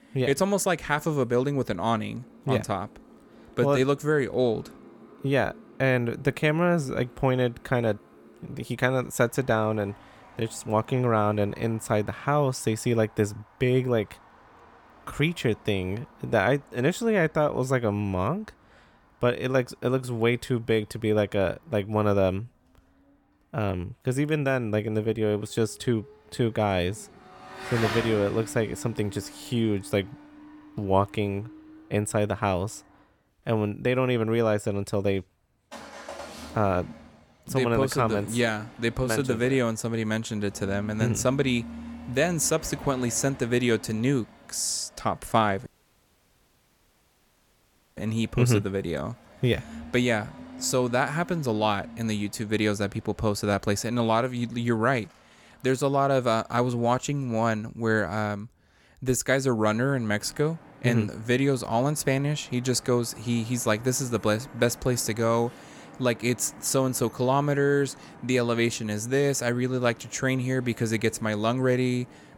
Yeah. It's almost like half of a building with an awning on yeah. top, but well, they if- look very old. Yeah, and the camera is, like, pointed, kind of, he kind of sets it down, and they're just walking around, and inside the house, they see, like, this big, like, creature thing that I, initially, I thought was, like, a monk, but it, like, it looks way too big to be, like, a, like, one of them, um, because even then, like, in the video, it was just two, two guys, so in the video, it looks like something just huge, like, walking inside the house. And when they don't even realize it until they, uh, someone they in the comments, the, yeah, they posted the video it. and somebody mentioned it to them. And then mm-hmm. somebody then subsequently sent the video to Nuke's top five and he posted mm-hmm. the video, yeah. But yeah, so that happens a lot in the YouTube videos that people post to that place. And a lot of you, you're right, there's a lot of, uh, I was watching one where, um, this guy's a runner in Mexico and mm-hmm. the videos all in spanish he just goes He he's like this is the best place to go like it's so and so kilometers the elevation is this i really like to train here because it gets my lung ready